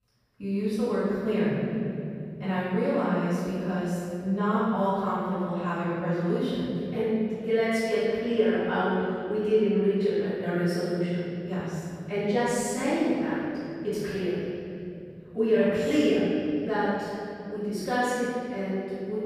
You used the word clearing. And I realized because not all conflict will have a resolution. And let's get clear about we didn't reach a resolution. Yes. And just saying that, it's clearing. We are yes. clear that we discuss it and we